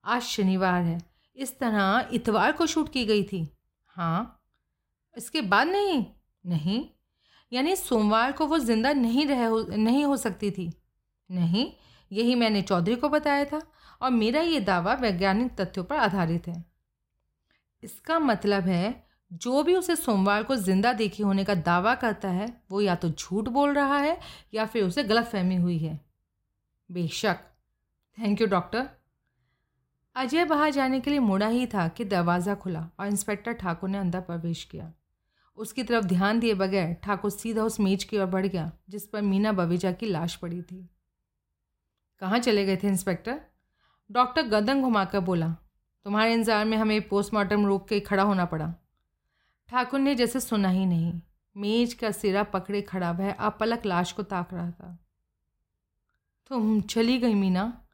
आज शनिवार है इस तरह इतवार को शूट की गई थी हाँ इसके बाद नहीं नहीं यानी सोमवार को वो जिंदा नहीं रह हो, नहीं हो सकती थी नहीं यही मैंने चौधरी को बताया था और मेरा ये दावा वैज्ञानिक तथ्यों पर आधारित है इसका मतलब है जो भी उसे सोमवार को जिंदा देखे होने का दावा करता है वो या तो झूठ बोल रहा है या फिर उसे गलतफहमी हुई है बेशक थैंक यू डॉक्टर अजय बाहर जाने के लिए मुड़ा ही था कि दरवाज़ा खुला और इंस्पेक्टर ठाकुर ने अंदर प्रवेश किया उसकी तरफ ध्यान दिए बगैर ठाकुर सीधा उस मेज की ओर बढ़ गया जिस पर मीना बवीजा की लाश पड़ी थी कहाँ चले गए थे इंस्पेक्टर डॉक्टर गदंग घुमाकर बोला तुम्हारे इंतजार में हमें पोस्टमार्टम रोक के खड़ा होना पड़ा ठाकुर ने जैसे सुना ही नहीं मेज का सिरा पकड़े खराब है अबलक लाश को ताक रहा था तुम चली गई मीना